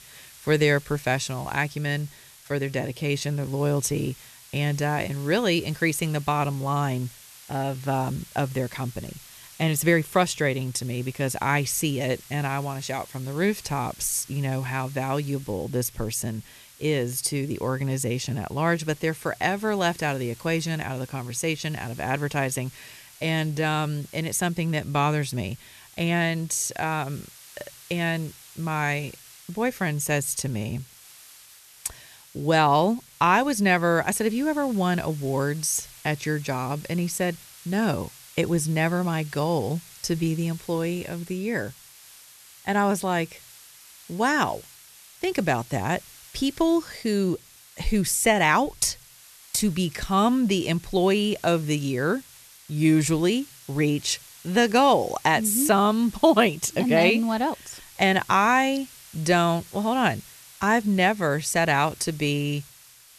for their professional acumen, for their dedication, their loyalty, and, uh, and really increasing the bottom line of, um, of their company. And it's very frustrating to me because I see it and I want to shout from the rooftops, you know how valuable this person is to the organization at large, but they're forever left out of the equation, out of the conversation, out of advertising, and um, and it's something that bothers me. And um, and my boyfriend says to me, "Well, I was never." I said, "Have you ever won awards at your job?" And he said, "No." It was never my goal to be the employee of the year. And I was like, wow. Think about that. People who who set out to become the employee of the year usually reach the goal at mm-hmm. some point, okay? And what else? And I don't, well, hold on. I've never set out to be